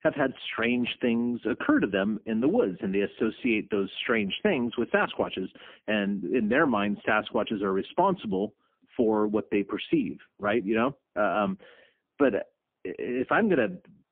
have had strange things occur to them in the woods, and they associate those strange things with sasquatches. And in their minds, sasquatches are responsible for what they perceive, right? You know, uh, Um, but if I'm going to